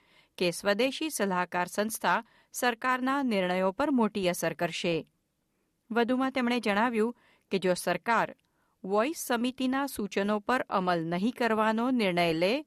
કે સ્વદેશી સલાહકાર સંસ્થા સરકારના નિર્ણયો પર મોટી અસર કરશે વધુમાં તેમણે જણાવ્યું કે જો સરકાર વોઇસ સમિતિના સૂચનો પર અમલ નહીં કરવાનો નિર્ણય લે